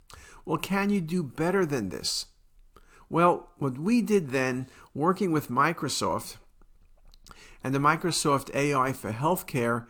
Well, can you do better than this? Well, what we did then, working with Microsoft and the Microsoft AI for Healthcare